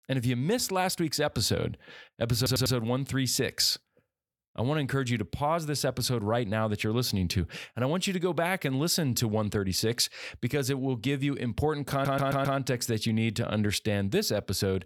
And if you missed last week's episode, episode 136, I want to encourage you to pause this episode right now that you're listening to. And I want you to go back and listen to 136 because it will give you important context that you need to understand this episode,